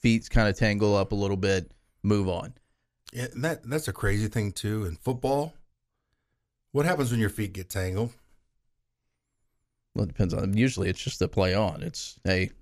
feet kind of tangle up a little bit, move on. Yeah, and that that's a crazy thing, too, in football. What happens when your feet get tangled? Well it depends on them. Usually it's just a play on. It's hey